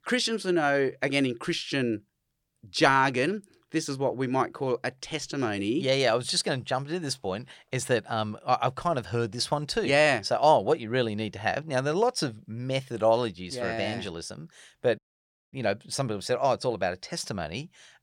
Christians will know again in Christian jargon, this is what we might call a testimony. Yeah, yeah. I was just going to jump to this point: is that um, I've kind of heard this one too. Yeah. So, oh, what you really need to have now. There are lots of methodologies yeah. for evangelism, but you know, some people have said, oh, it's all about a testimony.